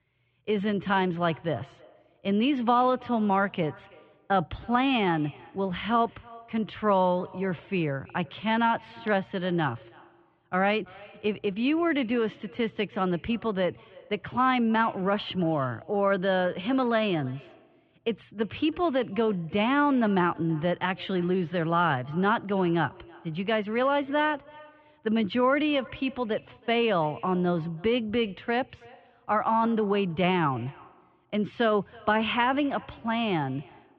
is in times like this. In these volatile markets, a plan will help control your fear. I cannot stress it enough. All right? If, if you were to do a statistics on the people that, that climb Mount Rushmore or the Himalayans, it's the people that go down the mountain that actually lose their lives, not going up. Did you guys realize that? The majority of people that fail on those big, big trips are on the way down. And so, by having a plan